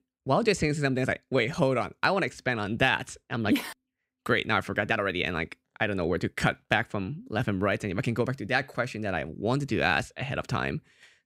while they're saying something, it's like, wait, hold on, I want to expand on that. I'm like, yeah. great, now I forgot that already, and like, I don't know where to cut back from left and right, and if I can go back to that question that I wanted to ask ahead of time.